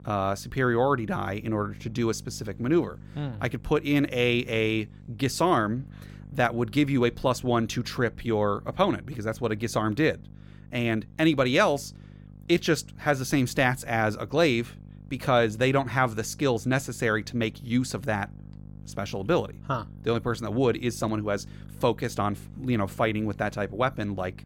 uh, superiority die in order to do a specific maneuver. Hmm. I could put in a a gisarm that would give you a plus one to trip your opponent because that's what a gisarm did. And anybody else. It just has the same stats as a glaive because they don't have the skills necessary to make use of that special ability. Huh. The only person that would is someone who has focused on you know fighting with that type of weapon, like